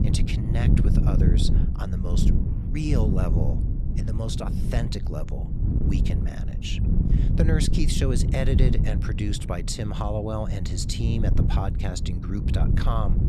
and to connect with others on the most real level and the most authentic level we can manage. The Nurse Keith show is edited and produced by Tim Hollowell and his team at the podcastinggroup.com